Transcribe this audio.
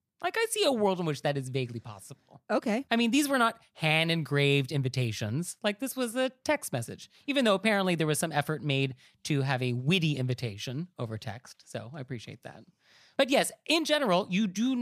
Like I see a world in which that is vaguely possible. Okay. I mean, these were not hand-engraved invitations. Like this was a text message. Even though apparently there was some effort made to have a witty invitation over text, so I appreciate that. But yes, in general, you do